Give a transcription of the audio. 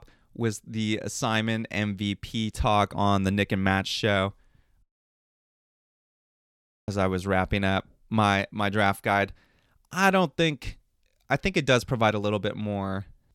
with the Simon MVP talk on the Nick and Matt show. as I was wrapping up my my draft guide. I don't think I think it does provide a little bit more